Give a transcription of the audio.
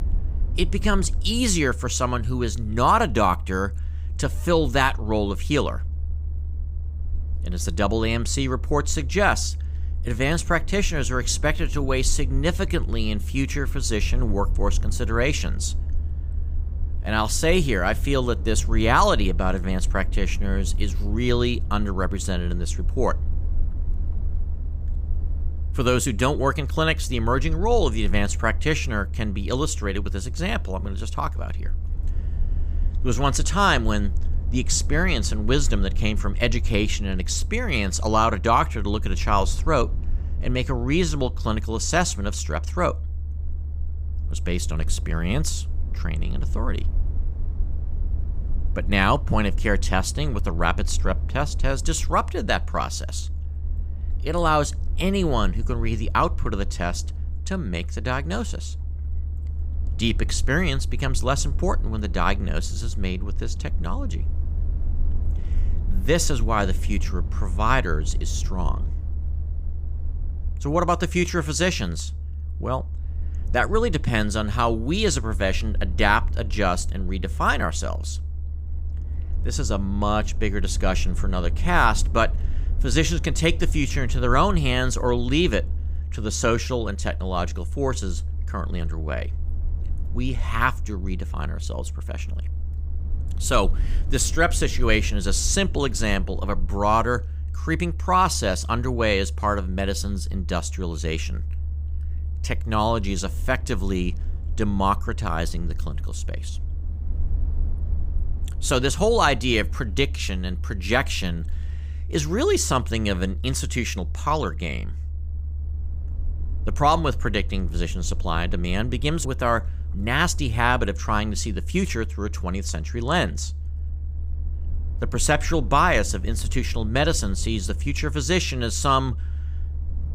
it becomes easier for someone who is not a doctor to fill that role of healer. And as the double report suggests, advanced practitioners are expected to weigh significantly in future physician workforce considerations. And I'll say here, I feel that this reality about advanced practitioners is really underrepresented in this report. For those who don't work in clinics, the emerging role of the advanced practitioner can be illustrated with this example I'm going to just talk about here. There was once a time when the experience and wisdom that came from education and experience allowed a doctor to look at a child's throat and make a reasonable clinical assessment of strep throat. It was based on experience, training, and authority but now point of care testing with a rapid strep test has disrupted that process it allows anyone who can read the output of the test to make the diagnosis deep experience becomes less important when the diagnosis is made with this technology this is why the future of providers is strong so what about the future of physicians well that really depends on how we as a profession adapt adjust and redefine ourselves this is a much bigger discussion for another cast, but physicians can take the future into their own hands or leave it to the social and technological forces currently underway. We have to redefine ourselves professionally. So, the strep situation is a simple example of a broader creeping process underway as part of medicine's industrialization. Technology is effectively democratizing the clinical space. So this whole idea of prediction and projection is really something of an institutional polar game. The problem with predicting physician supply and demand begins with our nasty habit of trying to see the future through a 20th century lens. The perceptual bias of institutional medicine sees the future physician as some